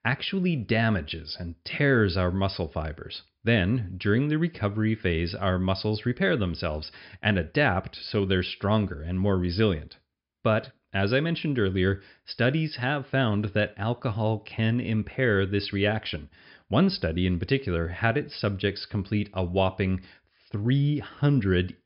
actually damages and tears our muscle fibers. Then, during the recovery phase, our muscles repair themselves and adapt so they're stronger and more resilient. But, as I mentioned earlier, studies have found that alcohol can impair this reaction. One study in particular had its subjects complete a whopping 300